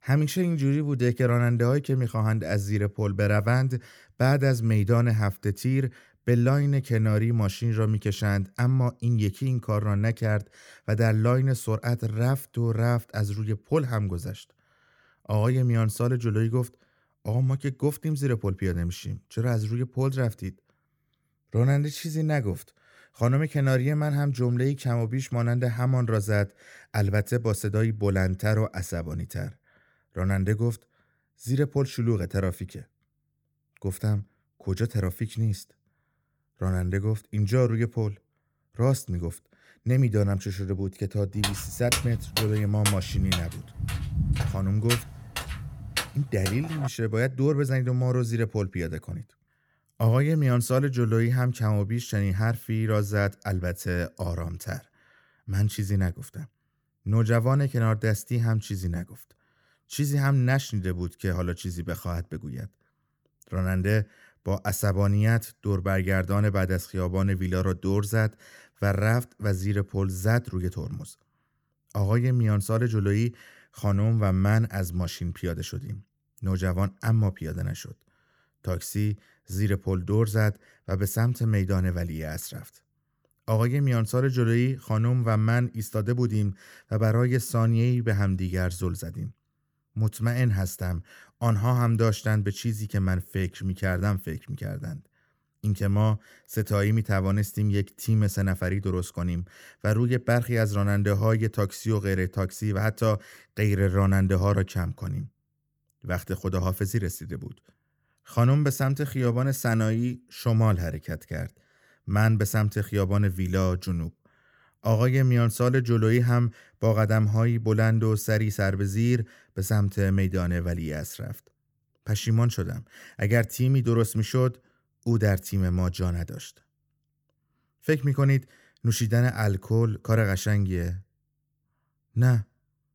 همیشه اینجوری بوده که راننده که میخواهند از زیر پل بروند بعد از میدان هفته تیر به لاین کناری ماشین را میکشند اما این یکی این کار را نکرد و در لاین سرعت رفت و رفت از روی پل هم گذشت آقای میانسال جلوی گفت آقا ما که گفتیم زیر پل پیاده میشیم چرا از روی پل رفتید راننده چیزی نگفت خانم کناری من هم جمله کم و بیش مانند همان را زد البته با صدایی بلندتر و عصبانیتر راننده گفت زیر پل شلوغ ترافیکه گفتم کجا ترافیک نیست راننده گفت اینجا روی پل راست میگفت نمیدانم چه شده بود که تا دیوی متر جلوی ما ماشینی نبود خانم گفت این دلیل نمیشه باید دور بزنید و ما رو زیر پل پیاده کنید آقای میانسال جلویی هم کم و بیش چنین حرفی را زد البته آرامتر من چیزی نگفتم نوجوان کنار دستی هم چیزی نگفت چیزی هم نشنیده بود که حالا چیزی بخواهد بگوید راننده با عصبانیت دور بعد از خیابان ویلا را دور زد و رفت و زیر پل زد روی ترمز. آقای میانسال جلویی خانم و من از ماشین پیاده شدیم. نوجوان اما پیاده نشد. تاکسی زیر پل دور زد و به سمت میدان ولی از رفت. آقای میانسال جلویی خانم و من ایستاده بودیم و برای ثانیه‌ای به همدیگر زل زدیم. مطمئن هستم آنها هم داشتند به چیزی که من فکر می کردم فکر می کردند. این که ما ستایی می توانستیم یک تیم سه نفری درست کنیم و روی برخی از راننده های تاکسی و غیر تاکسی و حتی غیر راننده ها را کم کنیم. وقت خداحافظی رسیده بود. خانم به سمت خیابان سنایی شمال حرکت کرد. من به سمت خیابان ویلا جنوب. آقای میانسال جلویی هم با قدم بلند و سری سر به زیر به سمت میدان ولی از رفت. پشیمان شدم. اگر تیمی درست میشد، او در تیم ما جا نداشت. فکر می کنید نوشیدن الکل کار قشنگیه؟ نه.